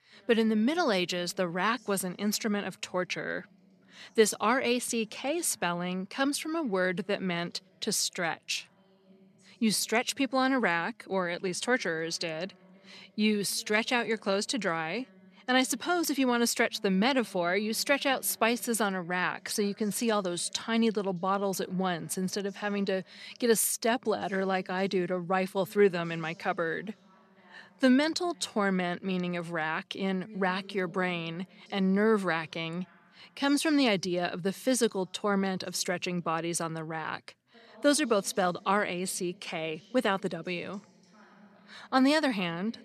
but in the Middle Ages the rack was an instrument of torture. This R A C K spelling comes from a word that meant to stretch. You stretch people on a rack, or at least torturers did. You stretch out your clothes to dry, and I suppose if you want to stretch the metaphor, you stretch out spices on a rack so you can see all those tiny little bottles at once instead of having to get a step ladder like I do to rifle through them in my cupboard. The mental torment meaning of rack in rack your brain and nerve racking comes from the idea of the physical torment of stretching bodies on the rack. Those are both spelled R A C K without the W. On the other hand